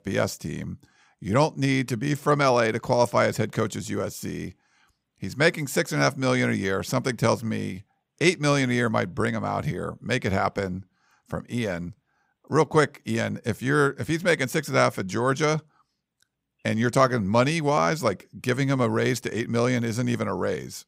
team. You don't need to be from LA to qualify as head coaches. USC. He's making six and a half million a year. Something tells me eight million a year might bring him out here, make it happen. From Ian, real quick, Ian, if you're if he's making six and a half at Georgia, and you're talking money wise, like giving him a raise to eight million isn't even a raise